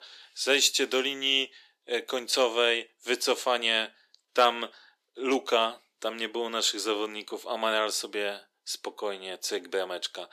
Zejście do linii końcowej, wycofanie, tam luka, tam nie było naszych zawodników, Amaral sobie spokojnie, cyk, bramczka.